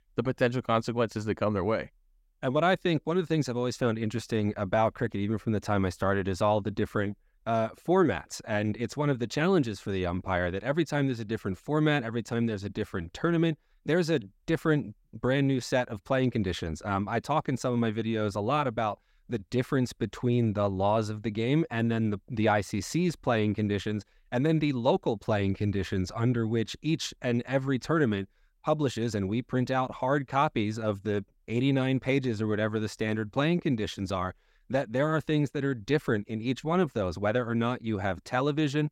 the potential consequences that come their way. And what I think one of the things I've always found interesting about cricket, even from the time I started, is all the different uh, formats. And it's one of the challenges for the umpire that every time there's a different format, every time there's a different tournament, there's a different brand new set of playing conditions. Um, I talk in some of my videos a lot about. The difference between the laws of the game and then the, the ICC's playing conditions, and then the local playing conditions under which each and every tournament publishes, and we print out hard copies of the 89 pages or whatever the standard playing conditions are. That there are things that are different in each one of those, whether or not you have television,